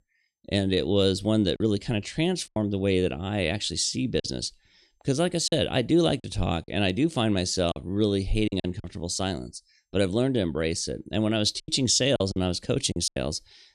and it was one that really kind of transformed the way that I actually see business. Because, like I said, I do like to talk and I do find myself really hating uncomfortable silence, but I've learned to embrace it. And when I was teaching sales and I was coaching sales,